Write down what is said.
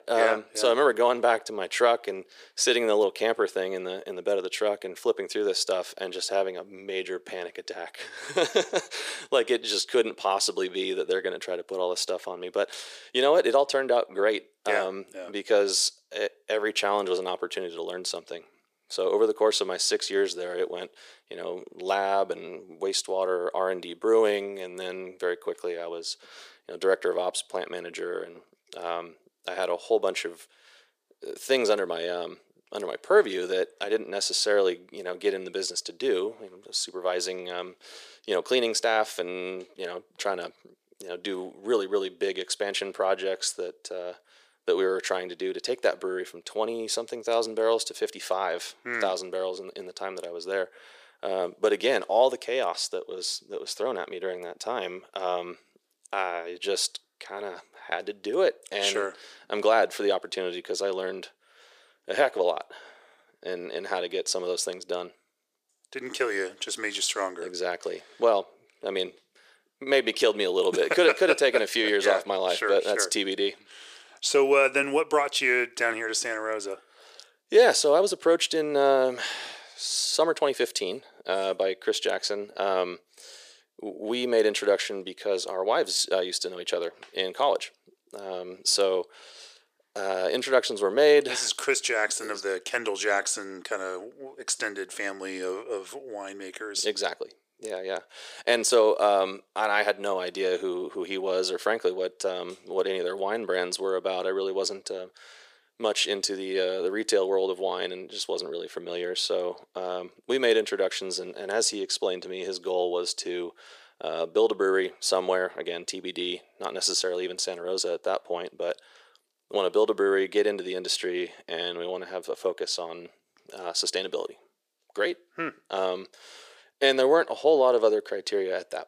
Yeah, um, yeah. So I remember going back to my truck and sitting in the little camper thing in the in the bed of the truck and flipping through this stuff and just having a major panic attack, like it just couldn't possibly be that they're going to try to put all this stuff on me. But you know what? It all turned out great yeah, um, yeah. because it, every challenge was an opportunity to learn something. So over the course of my six years there, it went, you know, lab and wastewater R and D brewing, and then very quickly I was. Know, director of ops plant manager. And, um, I had a whole bunch of things under my, um, under my purview that I didn't necessarily, you know, get in the business to do I mean, I'm supervising, um, you know, cleaning staff and, you know, trying to, you know, do really, really big expansion projects that, uh, that we were trying to do to take that brewery from 20 something thousand barrels to 55,000 hmm. barrels in, in the time that I was there. Um, but again, all the chaos that was, that was thrown at me during that time, um, I just kind of had to do it, and sure. I'm glad for the opportunity because I learned a heck of a lot and how to get some of those things done. Didn't kill you, just made you stronger. Exactly. Well, I mean, maybe killed me a little bit. Could have could have taken a few years yeah. off my life, sure, but that's sure. TBD. So uh, then, what brought you down here to Santa Rosa? Yeah, so I was approached in um, summer 2015 uh, by Chris Jackson. Um, we made introduction because our wives uh, used to know each other in college. Um, so, uh, introductions were made. This is Chris Jackson of the Kendall Jackson kind of extended family of, of winemakers. Exactly. Yeah. Yeah. And so, um, and I had no idea who, who he was or frankly what, um, what any of their wine brands were about. I really wasn't, uh, much into the uh, the retail world of wine and just wasn't really familiar. So um, we made introductions. And, and as he explained to me, his goal was to uh, build a brewery somewhere again, TBD, not necessarily even Santa Rosa at that point, but want to build a brewery, get into the industry, and we want to have a focus on uh, sustainability. Great. Hmm. Um, and there weren't a whole lot of other criteria at